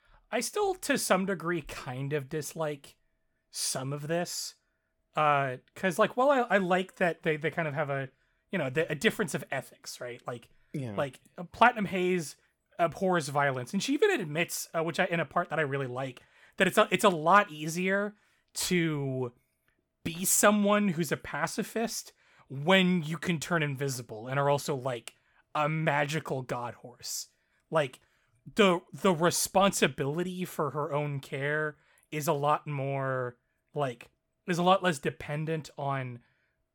I still, to some degree, kind of dislike some of this. Uh, because like, well, I, I like that they they kind of have a you know the, a difference of ethics, right? Like. Yeah. like a platinum haze abhors violence and she even admits uh, which i in a part that i really like that it's a it's a lot easier to be someone who's a pacifist when you can turn invisible and are also like a magical god horse like the the responsibility for her own care is a lot more like is a lot less dependent on